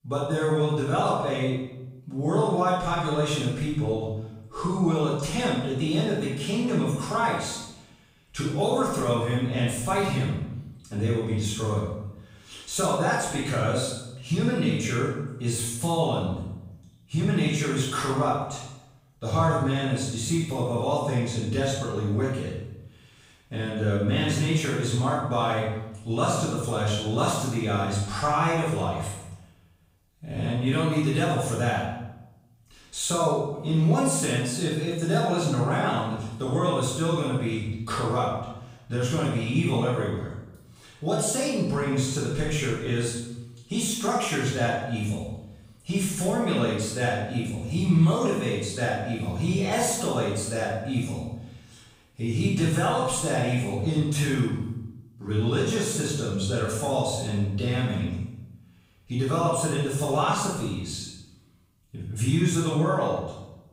but there will develop a worldwide population of people who will attempt at the end of the kingdom of Christ to overthrow him and fight him, and they will be destroyed. So that's because human nature is fallen, human nature is corrupt. The heart of man is deceitful above all things and desperately wicked. And uh, man's nature is marked by lust of the flesh, lust of the eyes, pride of life. And you don't need the devil for that. So, in one sense, if, if the devil isn't around, the world is still going to be corrupt. There's going to be evil everywhere. What Satan brings to the picture is he structures that evil, he formulates that evil, he motivates that evil, he escalates that evil. He develops that evil into religious systems that are false and damning. He develops it into philosophies, views of the world,